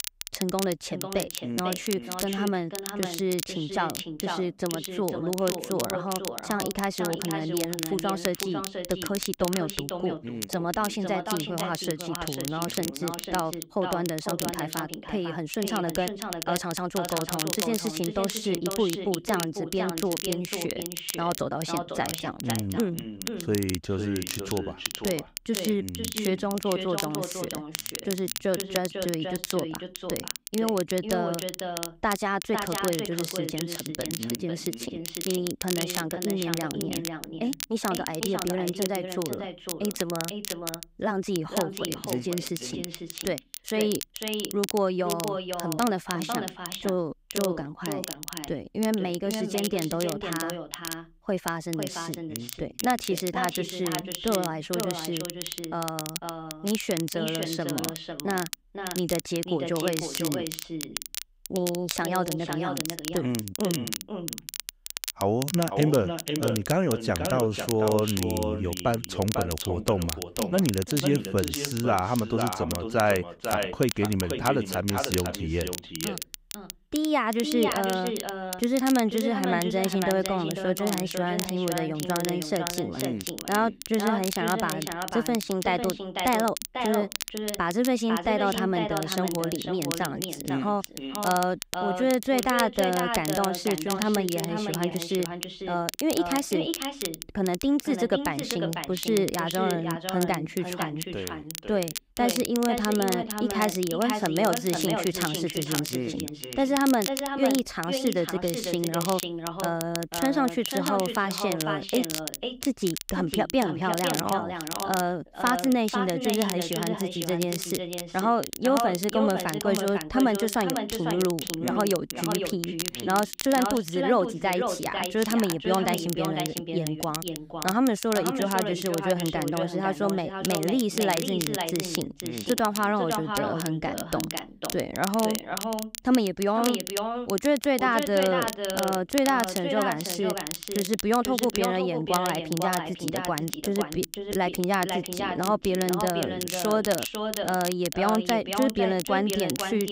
成功的前辈、嗯，然后去跟他们。就是请教，就是怎么做，如何做。然后像一开始我可能连服装设计的科系都没有读过，嗯，怎么到现在自己会画设计图，然后甚至到后端的商品开发，可以很顺畅的跟呃厂商做沟通，这件事情都是一步一步这样子边做边学，然后走到现在这样。嗯嗯，所以就是去做吧。对，就是学中做，做中学，嗯、就是就 just do it，就做吧。对，因为我觉得。大家最可贵的就是时间成本这件事情、嗯，你可能想个一年两年，哎、欸，你想的 idea 别人正在做了，哎、欸，怎么让自己后悔这件事情、嗯？对，所以如果有很棒的发想，就就赶快对，因为每一个时间点都有它会发生的事，嗯，对，那其实它就是对我来说就是，呃，你选择了什么，那你的结果就会是。你想要的那个样子，对，嗯嗯，好哦。那 amber 呃，你刚刚有讲到说你有办宠本的活动嘛？对，那你的这些粉丝啊，他们都是怎么在反馈给你们他的产品使用体验？嗯，第一啊，就是呃，就是他们就是还蛮真心，都会跟我们说，就是很喜欢 team 的泳装跟设计嘛，嗯，然后就是很想要把这份心带多带漏，就是把这份心带到他们的生活里面这样子，嗯、然后。呃，我觉得最大的感动是，就是他们也很喜欢，就是呃，因为一开始可能丁字这个版型不是亚洲人很敢去穿，对对，但是因为他们一开始也会很没有自信去尝试这件事情，嗯、但是他们愿意尝试的这个心，然后呃，穿上去之后发现了，哎，自己很漂，变很漂亮，然后、哦、呃，发自内心的就是很喜欢自己这件事。然后也有粉丝跟我们反馈说，他们就算有平乳、嗯，然后有橘皮、嗯，然后就算肚子肉挤在一起啊，就是他们也不用担心别人眼眼光。然后他们说了一句话，就是我觉得很感动是，是他说美美丽是来自你的自信。嗯，这段话让我觉得很感动。对，然后他们也不用，我觉得最大的呃最大的成就感是，就是不用透过别人的眼光来评价自己的观，就是别来评价自己，然后别人的说的。呃，也不用在就是别人的观点去